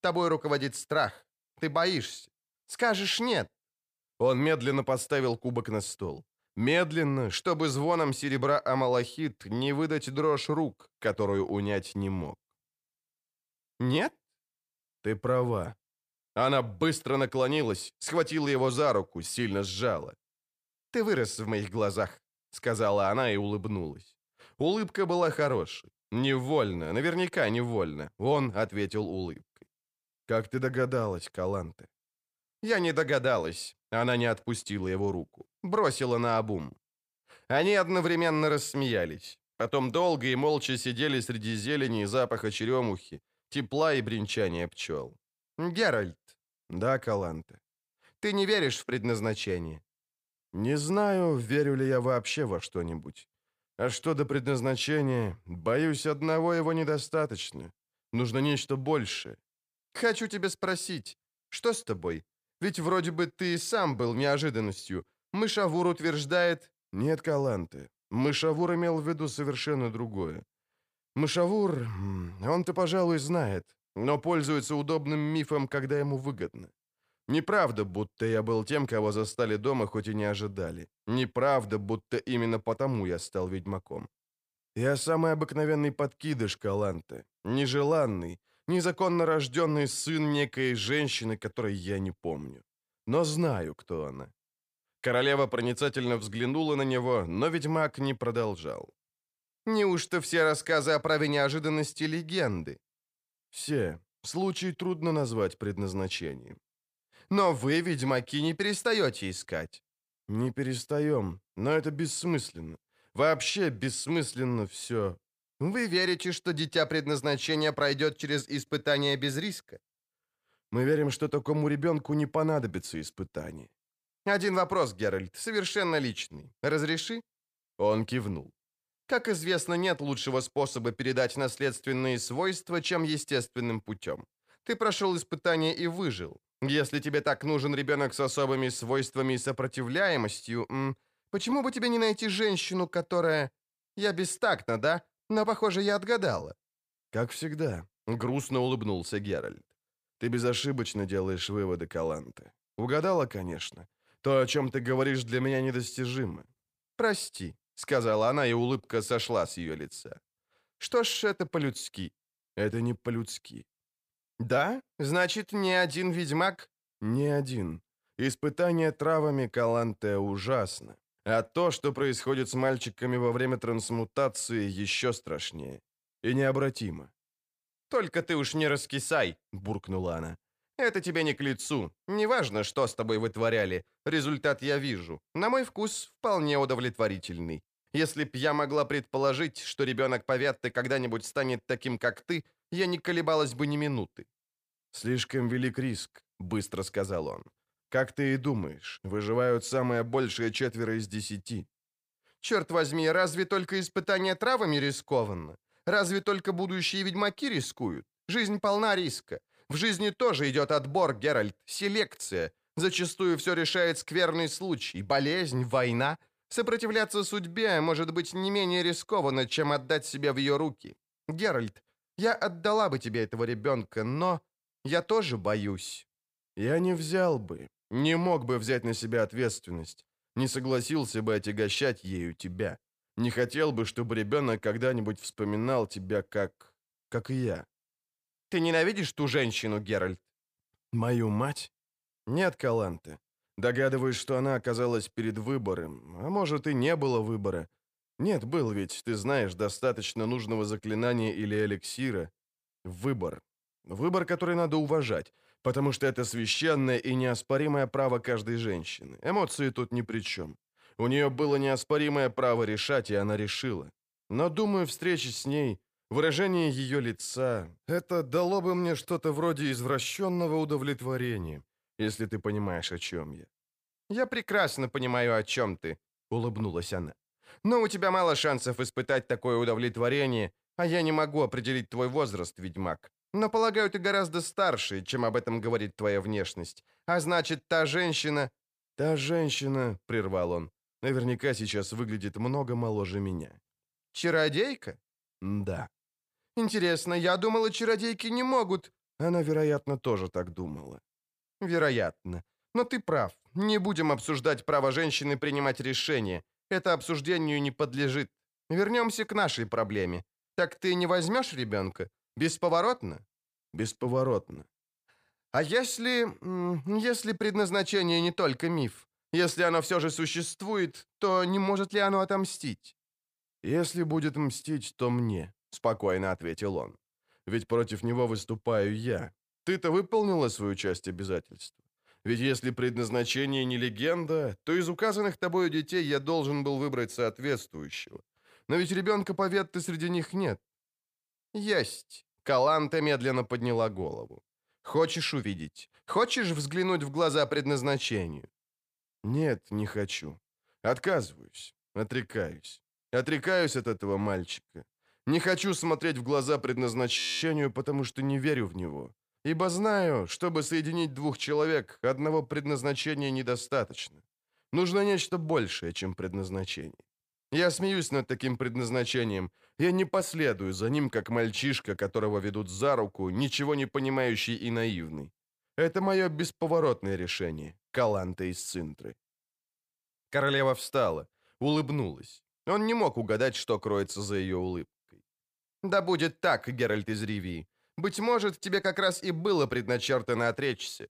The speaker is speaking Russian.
тобой руководит страх. Ты боишься. Скажешь «нет». Он медленно поставил кубок на стол. Медленно, чтобы звоном серебра Амалахит не выдать дрожь рук, которую унять не мог. «Нет?» «Ты права». Она быстро наклонилась, схватила его за руку, сильно сжала. «Ты вырос в моих глазах», — сказала она и улыбнулась. Улыбка была хорошей. «Невольно, наверняка невольно», — он ответил улыбкой. «Как ты догадалась, Каланте?» «Я не догадалась», она не отпустила его руку, бросила на обум. Они одновременно рассмеялись, потом долго и молча сидели среди зелени и запаха черемухи, тепла и бренчания пчел. «Геральт!» — «Да, Каланта?» «Ты не веришь в предназначение?» «Не знаю, верю ли я вообще во что-нибудь. А что до предназначения, боюсь, одного его недостаточно. Нужно нечто большее. Хочу тебя спросить, что с тобой?» Ведь вроде бы ты и сам был неожиданностью. Мышавур утверждает...» «Нет, Каланте. Мышавур имел в виду совершенно другое. Мышавур, он-то, пожалуй, знает, но пользуется удобным мифом, когда ему выгодно. Неправда, будто я был тем, кого застали дома, хоть и не ожидали. Неправда, будто именно потому я стал ведьмаком. Я самый обыкновенный подкидыш, Каланте. Нежеланный» незаконно рожденный сын некой женщины, которой я не помню. Но знаю, кто она». Королева проницательно взглянула на него, но ведьмак не продолжал. «Неужто все рассказы о праве неожиданности — легенды?» «Все. Случай трудно назвать предназначением». «Но вы, ведьмаки, не перестаете искать». «Не перестаем, но это бессмысленно. Вообще бессмысленно все вы верите, что дитя предназначения пройдет через испытание без риска? Мы верим, что такому ребенку не понадобится испытание. Один вопрос, Геральт, совершенно личный. Разреши? Он кивнул. Как известно, нет лучшего способа передать наследственные свойства, чем естественным путем. Ты прошел испытание и выжил. Если тебе так нужен ребенок с особыми свойствами и сопротивляемостью, м- почему бы тебе не найти женщину, которая... Я бестактна, да? Но, похоже, я отгадала». «Как всегда», — грустно улыбнулся Геральт. «Ты безошибочно делаешь выводы, Каланте. Угадала, конечно. То, о чем ты говоришь, для меня недостижимо». «Прости», — сказала она, и улыбка сошла с ее лица. «Что ж это по-людски?» «Это не по-людски». «Да? Значит, не один ведьмак?» «Не один. Испытание травами Каланте ужасно. А то, что происходит с мальчиками во время трансмутации, еще страшнее. И необратимо. «Только ты уж не раскисай!» — буркнула она. «Это тебе не к лицу. Не важно, что с тобой вытворяли. Результат я вижу. На мой вкус, вполне удовлетворительный. Если б я могла предположить, что ребенок Паветты когда-нибудь станет таким, как ты, я не колебалась бы ни минуты». «Слишком велик риск», — быстро сказал он. Как ты и думаешь, выживают самое большие четверо из десяти. Черт возьми, разве только испытание травами рискованно? Разве только будущие ведьмаки рискуют? Жизнь полна риска. В жизни тоже идет отбор, Геральт. Селекция. Зачастую все решает скверный случай. Болезнь, война. Сопротивляться судьбе может быть не менее рискованно, чем отдать себе в ее руки. Геральт, я отдала бы тебе этого ребенка, но я тоже боюсь. Я не взял бы не мог бы взять на себя ответственность, не согласился бы отягощать ею тебя, не хотел бы, чтобы ребенок когда-нибудь вспоминал тебя как... как и я. Ты ненавидишь ту женщину, Геральт? Мою мать? Нет, Каланте. Догадываюсь, что она оказалась перед выбором, а может и не было выбора. Нет, был ведь, ты знаешь, достаточно нужного заклинания или эликсира. Выбор Выбор, который надо уважать, потому что это священное и неоспоримое право каждой женщины. Эмоции тут ни при чем. У нее было неоспоримое право решать, и она решила. Но думаю, встречи с ней, выражение ее лица, это дало бы мне что-то вроде извращенного удовлетворения, если ты понимаешь, о чем я. Я прекрасно понимаю, о чем ты, улыбнулась она. Но у тебя мало шансов испытать такое удовлетворение, а я не могу определить твой возраст, ведьмак. Но, полагаю, ты гораздо старше, чем об этом говорит твоя внешность. А значит, та женщина...» «Та женщина», — прервал он, — «наверняка сейчас выглядит много моложе меня». «Чародейка?» «Да». «Интересно, я думала, чародейки не могут». Она, вероятно, тоже так думала. «Вероятно. Но ты прав. Не будем обсуждать право женщины принимать решения. Это обсуждению не подлежит. Вернемся к нашей проблеме. Так ты не возьмешь ребенка?» Бесповоротно? Бесповоротно. А если... Если предназначение не только миф, если оно все же существует, то не может ли оно отомстить? Если будет мстить, то мне, спокойно ответил он. Ведь против него выступаю я. Ты-то выполнила свою часть обязательств. Ведь если предназначение не легенда, то из указанных тобою детей я должен был выбрать соответствующего. Но ведь ребенка ты среди них нет. Есть. Каланта медленно подняла голову. «Хочешь увидеть? Хочешь взглянуть в глаза предназначению?» «Нет, не хочу. Отказываюсь. Отрекаюсь. Отрекаюсь от этого мальчика. Не хочу смотреть в глаза предназначению, потому что не верю в него. Ибо знаю, чтобы соединить двух человек, одного предназначения недостаточно. Нужно нечто большее, чем предназначение». Я смеюсь над таким предназначением. Я не последую за ним, как мальчишка, которого ведут за руку, ничего не понимающий и наивный. Это мое бесповоротное решение, Каланта из Цинтры». Королева встала, улыбнулась. Он не мог угадать, что кроется за ее улыбкой. «Да будет так, Геральт из Ривии. Быть может, тебе как раз и было предначертано отречься.